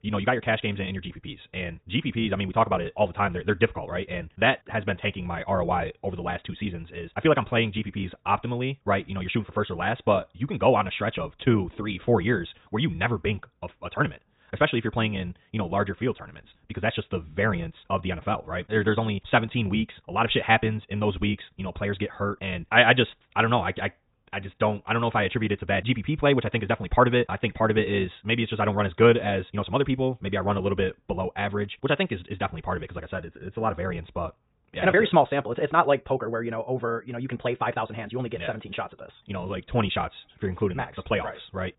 you know, you got your cash games and your GPPs. And GPPs, I mean, we talk about it all the time. They're They're difficult, right? And that has been tanking my. My ROI over the last two seasons is I feel like I'm playing GPPs optimally, right? You know, you're shooting for first or last, but you can go on a stretch of two, three, four years where you never bink a, a tournament, especially if you're playing in you know larger field tournaments because that's just the variance of the NFL, right? There, there's only 17 weeks, a lot of shit happens in those weeks. You know, players get hurt, and I, I just I don't know, I, I. I just don't. I don't know if I attribute it to bad GPP play, which I think is definitely part of it. I think part of it is maybe it's just I don't run as good as you know some other people. Maybe I run a little bit below average, which I think is is definitely part of it. Because like I said, it's, it's a lot of variance, but yeah, and a very it. small sample. It's it's not like poker where you know over you know you can play five thousand hands. You only get yeah. seventeen shots at this. You know, like twenty shots. If you're including Max. The, the playoffs, right. right?